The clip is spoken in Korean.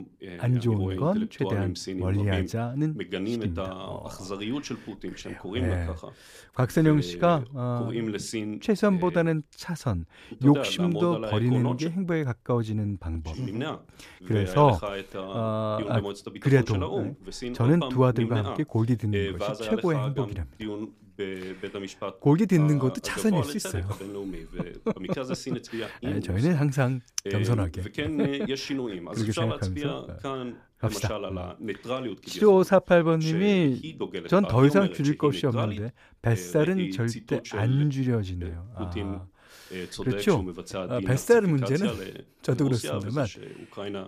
안 좋은 건 최대한 멀리하자는 식입니다. 어. 그래요. 예. 곽선영 씨가 어, 최선보다는 차선, 욕심도 버리는 게 행복에 가까워지는 방법 그래서, 어, 아, 그래도, 저는 두 아들과 함께 골디 듣는 것이 최고의 행복이랍니다. 골디 듣는 것도 차선일 수 있어요. 저희는 항상 겸손하게, 그렇게 생각하면서 어, 갑시다. 음. 7548번님이 전더 이상 줄일 것이 없는데, 뱃살은 절대 안 줄여지네요. 아, 그렇죠. 아, 뱃살 문제는 저도 그렇습니다만,